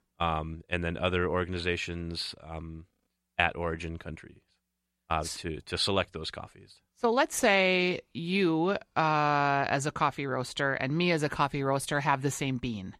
Um, and then other organizations um, at origin countries uh, to to select those coffees so let's say you uh as a coffee roaster and me as a coffee roaster have the same bean